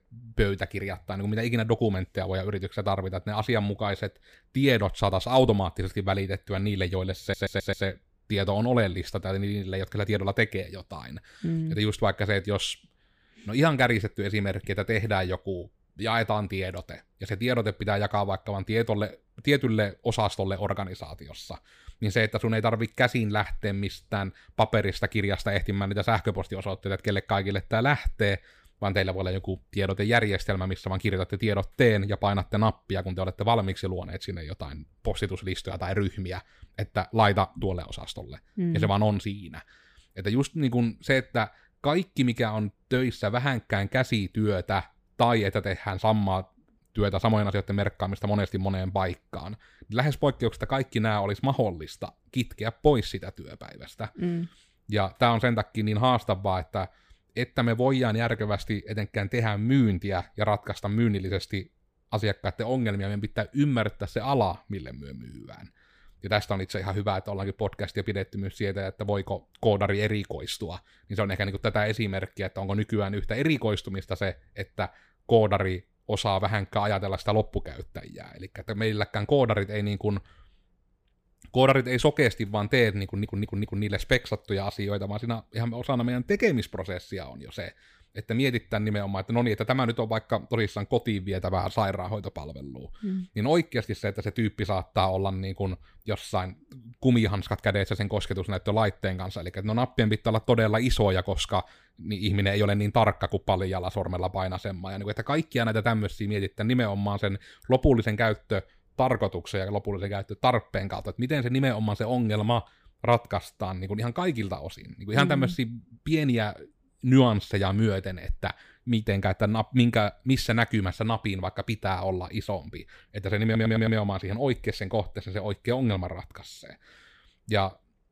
pöytäkirjat tai niin kuin mitä ikinä dokumentteja voi yrityksessä tarvita, että ne asianmukaiset tiedot saataisiin automaattisesti välitettyä niille, joille se tieto on oleellista tai niille, jotka tiedolla tekee jotain. Mm. Että just vaikka se, että jos, no ihan kärjistetty esimerkki, että tehdään joku, jaetaan tiedote, ja se tiedote pitää jakaa vaikka vain tietolle, tietylle osastolle organisaatiossa, niin se, että sun ei tarvitse käsin lähteä mistään paperista, kirjasta, ehtimään niitä sähköpostiosoitteita, että kelle kaikille tämä lähtee, vaan teillä voi olla joku tiedotejärjestelmä, missä vaan kirjoitatte teen ja painatte nappia, kun te olette valmiiksi luoneet sinne jotain postituslistoja tai ryhmiä, että laita tuolle osastolle. Mm. Ja se vaan on siinä. Että just niin kun se, että kaikki, mikä on töissä, vähänkään käsityötä tai että tehdään samaa, työtä, samojen asioiden merkkaamista monesti moneen paikkaan. Lähes poikkeuksista kaikki nämä olisi mahdollista kitkeä pois sitä työpäivästä. Mm. Ja tämä on sen takia niin haastavaa, että, että, me voidaan järkevästi etenkään tehdä myyntiä ja ratkaista myynnillisesti asiakkaiden ongelmia. Meidän pitää ymmärtää se ala, mille me myyvään. Ja tästä on itse ihan hyvä, että ollaankin podcastia pidetty myös siitä, että voiko koodari erikoistua. Niin se on ehkä niin tätä esimerkkiä, että onko nykyään yhtä erikoistumista se, että koodari osaa vähänkään ajatella sitä loppukäyttäjää. Eli että meilläkään koodarit ei, niin kuin, koodarit ei sokeasti vaan tee niin kuin niille speksattuja asioita, vaan siinä ihan osana meidän tekemisprosessia on jo se, että mietittää nimenomaan, että no niin, että tämä nyt on vaikka tosissaan kotiin vietävää sairaanhoitopalvelua, mm. niin oikeasti se, että se tyyppi saattaa olla niin kuin jossain kumihanskat kädessä sen kosketusnäyttölaitteen kanssa, eli että no nappien pitää olla todella isoja, koska ihminen ei ole niin tarkka kuin paljalla sormella painasemmaa, ja niin kuin, että kaikkia näitä tämmöisiä mietittää nimenomaan sen lopullisen käyttötarkoituksen ja lopullisen tarpeen kautta, että miten se nimenomaan se ongelma ratkaistaan niin kuin ihan kaikilta osin. Niin kuin ihan mm. tämmöisiä pieniä nyansseja myöten, että mitenkä, että na, minkä, missä näkymässä napin vaikka pitää olla isompi, että se nimenomaan siihen oikeaan kohteeseen se oikea ongelma ratkaisee. Ja